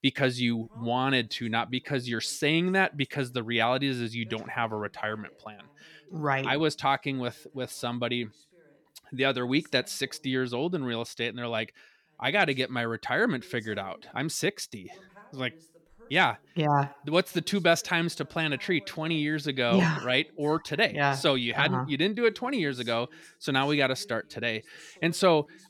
because you wanted to, not because you're saying that? Because the reality is, is you don't have a retirement plan. Right. I was talking with with somebody the other week that's 60 years old in real estate and they're like i got to get my retirement figured out i'm 60 it's like yeah yeah what's the two best times to plant a tree 20 years ago yeah. right or today yeah. so you uh-huh. hadn't you didn't do it 20 years ago so now we got to start today and so